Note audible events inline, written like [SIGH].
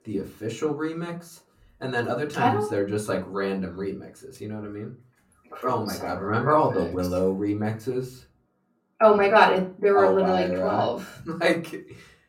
the official remix, and then other times they're just like random remixes. You know what I mean? Cruel oh my Summer god! Remember remix. all the Willow remixes? Oh my god! There were Elvira. literally twelve. [LAUGHS] like.